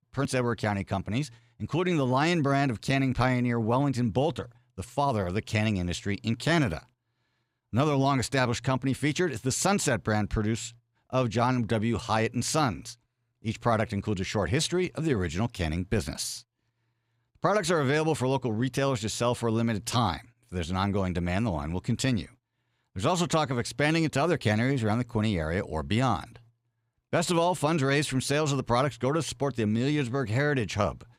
Prince Edward County companies, including the lion brand of canning pioneer Wellington Bolter, the father of the canning industry in Canada. Another long established company featured is the Sunset brand produce of John W. Hyatt and Sons. Each product includes a short history of the original canning business. Products are available for local retailers to sell for a limited time. If there's an ongoing demand, the line will continue. There's also talk of expanding it to other canneries around the Quinney area or beyond. Best of all, funds raised from sales of the products go to support the Ameliusburg Heritage Hub,